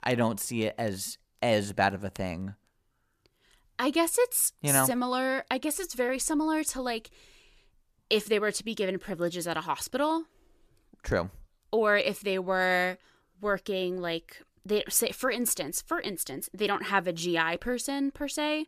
i don't see it as as bad of a thing i guess it's you know? similar i guess it's very similar to like if they were to be given privileges at a hospital true or if they were working like they say for instance for instance they don't have a gi person per se